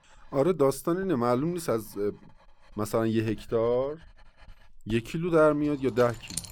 آره داستان اینه معلوم نیست از مثلا یه هکتار یک کیلو در میاد یا ده کیلو